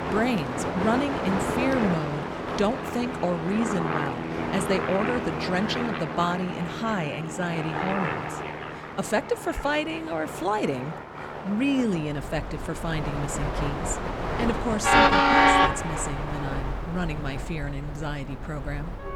Brains running in fear mode don't think or reason well as they order the drenching of the body in high anxiety hormones. Effective for fighting or flighting, really ineffective for finding missing keys. And of course, something else that's missing when I'm running my fear and anxiety program